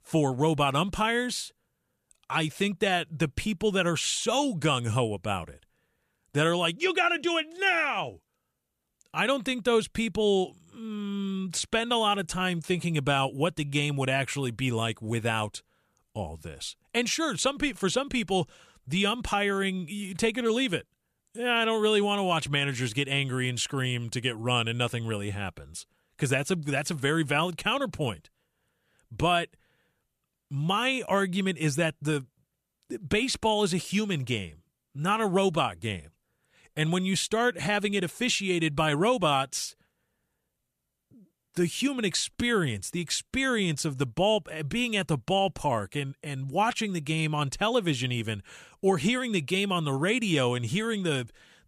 for robot umpires, I think that the people that are so gung- ho about it that are like you gotta do it now I don't think those people mm, spend a lot of time thinking about what the game would actually be like without all this and sure, some pe- for some people the umpiring, you take it or leave it. Yeah, I don't really want to watch managers get angry and scream to get run and nothing really happens because that's a that's a very valid counterpoint. But my argument is that the, the baseball is a human game, not a robot game, and when you start having it officiated by robots. The human experience, the experience of the ball being at the ballpark and, and watching the game on television even, or hearing the game on the radio and hearing the,